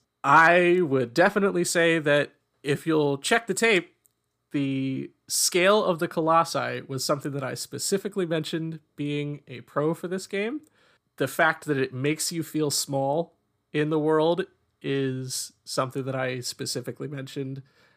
I would definitely say that if you'll check the tape, the scale of the Colossi was something that I specifically mentioned, being a pro for this game. The fact that it makes you feel small in the world is something that I specifically mentioned.